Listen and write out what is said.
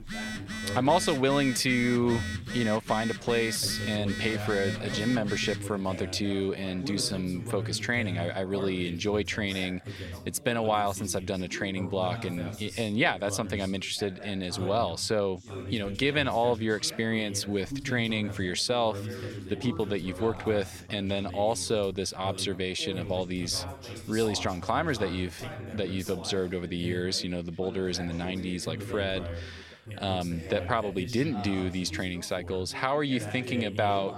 i'm also willing to you know, find a place and pay for a, a gym membership for a month or two and do some focused training. I, I really enjoy training. It's been a while since I've done a training block, and and yeah, that's something I'm interested in as well. So, you know, given all of your experience with training for yourself, the people that you've worked with, and then also this observation of all these really strong climbers that you've that you've observed over the years, you know, the boulders in the '90s like Fred. Um, that probably didn't do these training cycles how are you thinking about